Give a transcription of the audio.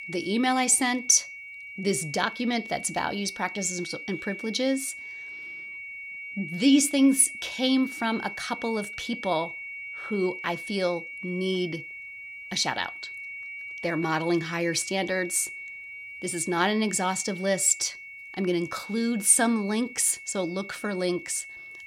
the email i sent this document that's values practices and privileges these things came from a couple of people who i feel need a shout out they're modeling higher standards this is not an exhaustive list I'm going to include some links. So look for links